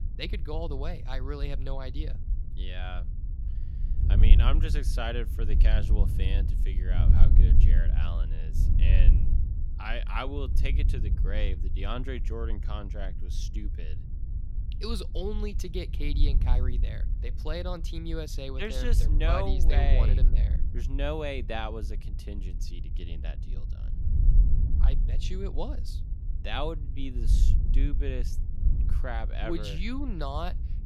they could go all the way. I really have no idea. Yeah. I mean, I'm just excited for the casual fan to figure out how good Jared Allen is and I I will take it to the grave. The DeAndre Jordan contract was stupid. It was only to get Katie and Kyrie there. They played on Team USA with there's their, their no buddies. There's just no way they wanted him there. There's no way that was a contingency to getting that deal done. I bet you it was. That would be the stupidest crap ever. Would you not